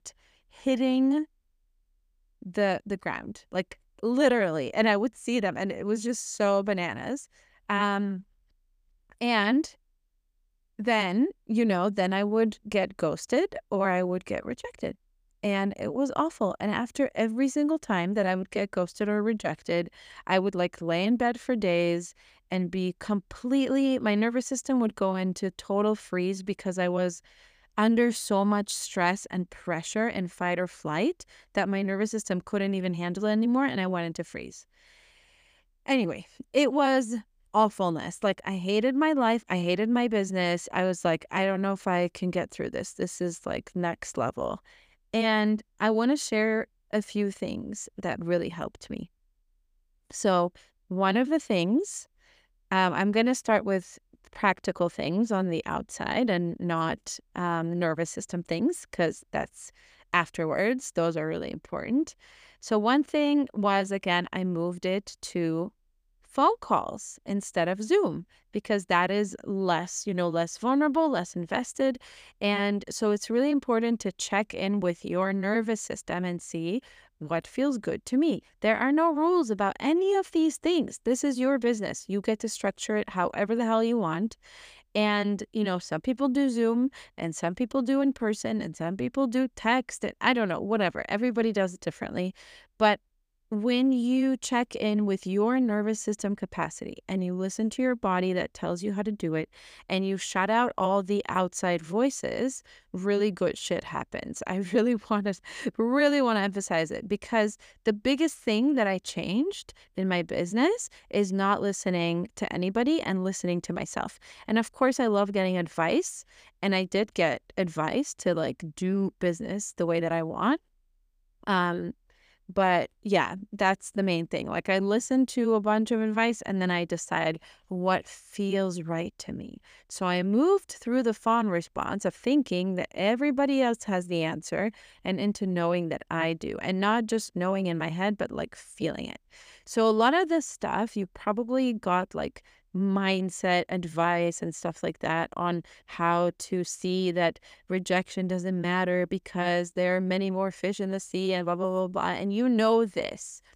hitting the the ground, like literally and i would see them and it was just so bananas um, and then you know then i would get ghosted or i would get rejected and it was awful and after every single time that i would get ghosted or rejected i would like lay in bed for days and be completely my nervous system would go into total freeze because i was under so much stress and pressure and fight or flight that my nervous system couldn't even handle it anymore. And I wanted to freeze. Anyway, it was awfulness. Like I hated my life. I hated my business. I was like, I don't know if I can get through this. This is like next level. And I want to share a few things that really helped me. So one of the things um, I'm going to start with Practical things on the outside and not um, nervous system things because that's afterwards. Those are really important. So, one thing was again, I moved it to phone calls instead of zoom because that is less you know less vulnerable less invested and so it's really important to check in with your nervous system and see what feels good to me there are no rules about any of these things this is your business you get to structure it however the hell you want and you know some people do zoom and some people do in person and some people do text and I don't know whatever everybody does it differently but when you check in with your nervous system capacity and you listen to your body that tells you how to do it and you shut out all the outside voices, really good shit happens. I really want to, really want to emphasize it because the biggest thing that I changed in my business is not listening to anybody and listening to myself. And of course, I love getting advice and I did get advice to like do business the way that I want. Um, but yeah, that's the main thing. Like, I listen to a bunch of advice and then I decide what feels right to me. So, I moved through the fawn response of thinking that everybody else has the answer and into knowing that I do, and not just knowing in my head, but like feeling it. So, a lot of this stuff, you probably got like mindset advice and stuff like that on how to see that rejection doesn't matter because there are many more fish in the sea and blah, blah, blah, blah. And you know this.